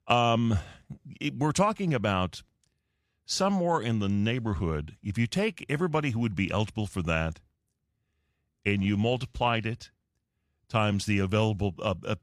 Um, it, we're talking about. Somewhere in the neighborhood, if you take everybody who would be eligible for that, and you multiplied it times the available uh,